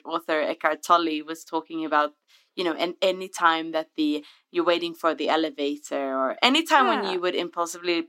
author eckhart Tolle was talking about you know an, any time that the you're waiting for the elevator or any time yeah. when you would impulsively